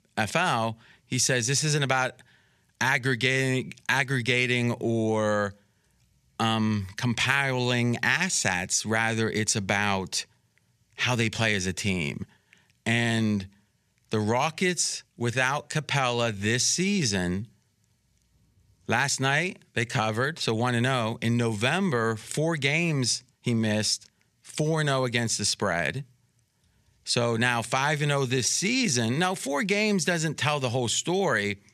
He says, This isn't about aggregating, aggregating or um, compiling assets. Rather, it's about how they play as a team. And the Rockets without Capella this season. Last night they covered, so one and zero in November. Four games he missed, four and zero against the spread. So now five and zero this season. Now four games doesn't tell the whole story.